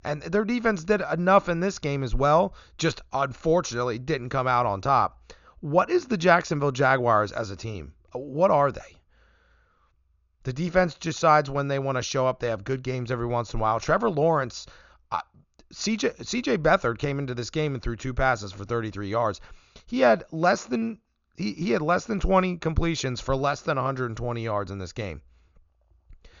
and their defense did enough in this game as well. Just unfortunately didn't come out on top. What is the Jacksonville Jaguars as a team? What are they? The defense decides when they want to show up. They have good games every once in a while. Trevor Lawrence, uh, CJ, CJ Beathard came into this game and threw two passes for 33 yards. He had less than he, he had less than 20 completions for less than 120 yards in this game.